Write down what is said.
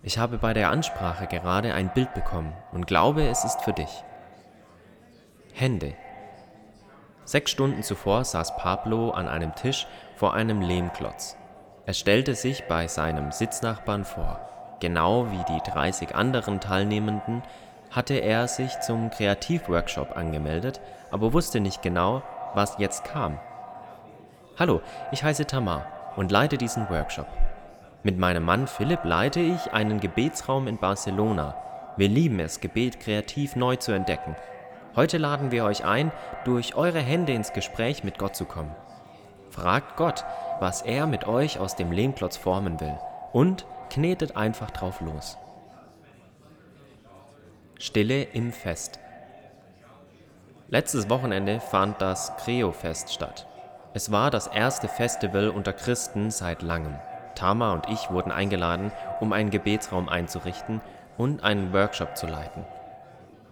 ich habe bei der Ansprache gerade ein Bild bekommen und glaube, es ist für dich. Hände. Sechs Stunden zuvor saß Pablo an einem Tisch vor einem Lehmklotz. Er stellte sich bei seinem Sitznachbarn vor. Genau wie die 30 anderen Teilnehmenden hatte er sich zum Kreativworkshop angemeldet, aber wusste nicht genau, was jetzt kam. Hallo, ich heiße Tamar und leite diesen Workshop. Mit meinem Mann Philipp leite ich einen Gebetsraum in Barcelona. Wir lieben es, Gebet kreativ neu zu entdecken. Heute laden wir euch ein, durch eure Hände ins Gespräch mit Gott zu kommen. Fragt Gott, was er mit euch aus dem Lehmklotz formen will, und knetet einfach drauf los. Stille im Fest. Letztes Wochenende fand das Creo-Fest statt. Es war das erste Festival unter Christen seit langem. Tama und ich wurden eingeladen, um einen Gebetsraum einzurichten und einen Workshop zu leiten.